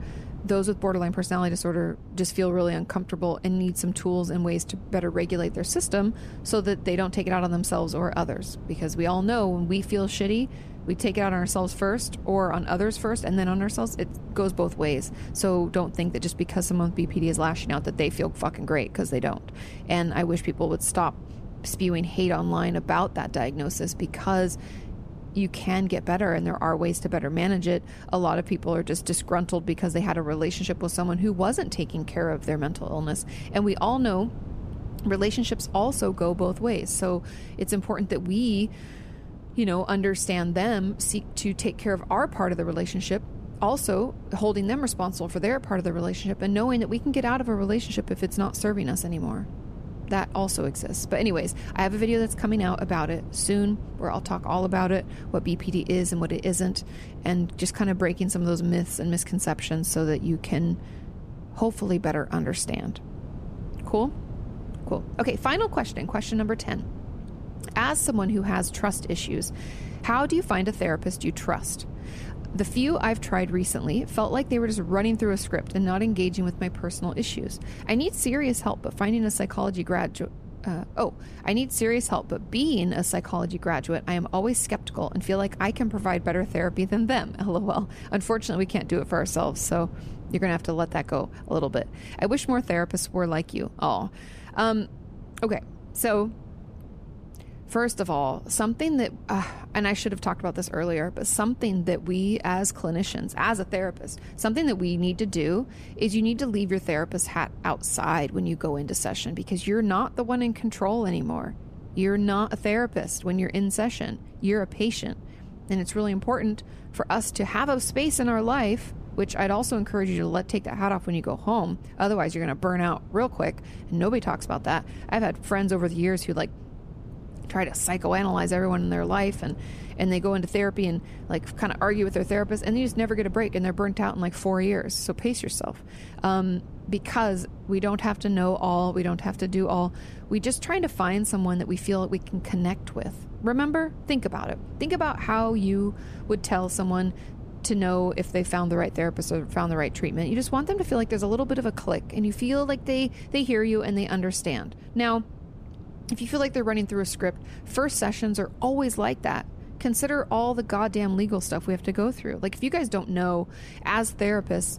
Those with borderline personality disorder just feel really uncomfortable and need some tools and ways to better regulate their system so that they don't take it out on themselves or others. Because we all know when we feel shitty, we take it on ourselves first or on others first and then on ourselves. It goes both ways. So don't think that just because someone with BPD is lashing out, that they feel fucking great because they don't. And I wish people would stop spewing hate online about that diagnosis because you can get better and there are ways to better manage it. A lot of people are just disgruntled because they had a relationship with someone who wasn't taking care of their mental illness. And we all know relationships also go both ways. So it's important that we. You know, understand them, seek to take care of our part of the relationship, also holding them responsible for their part of the relationship and knowing that we can get out of a relationship if it's not serving us anymore. That also exists. But, anyways, I have a video that's coming out about it soon where I'll talk all about it, what BPD is and what it isn't, and just kind of breaking some of those myths and misconceptions so that you can hopefully better understand. Cool. Cool. Okay, final question question number 10 as someone who has trust issues how do you find a therapist you trust the few i've tried recently felt like they were just running through a script and not engaging with my personal issues i need serious help but finding a psychology graduate uh, oh i need serious help but being a psychology graduate i am always skeptical and feel like i can provide better therapy than them hello well unfortunately we can't do it for ourselves so you're gonna have to let that go a little bit i wish more therapists were like you all oh. um, okay so first of all something that uh, and i should have talked about this earlier but something that we as clinicians as a therapist something that we need to do is you need to leave your therapist hat outside when you go into session because you're not the one in control anymore you're not a therapist when you're in session you're a patient and it's really important for us to have a space in our life which i'd also encourage you to let take that hat off when you go home otherwise you're going to burn out real quick and nobody talks about that i've had friends over the years who like try to psychoanalyze everyone in their life and and they go into therapy and like kind of argue with their therapist and they just never get a break and they're burnt out in like four years so pace yourself um, because we don't have to know all we don't have to do all we just trying to find someone that we feel that we can connect with remember think about it think about how you would tell someone to know if they found the right therapist or found the right treatment you just want them to feel like there's a little bit of a click and you feel like they they hear you and they understand now if you feel like they're running through a script, first sessions are always like that. Consider all the goddamn legal stuff we have to go through. Like, if you guys don't know, as therapists,